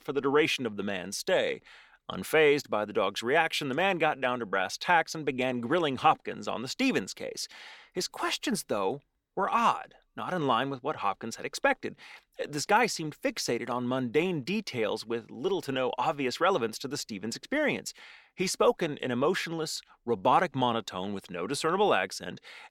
for the duration of the man's stay. Unfazed by the dog's reaction, the man got down to brass tacks and began grilling Hopkins on the Stevens case. His questions, though, were odd. Not in line with what Hopkins had expected. This guy seemed fixated on mundane details with little to no obvious relevance to the Stevens experience. He spoke in an emotionless, robotic monotone with no discernible accent,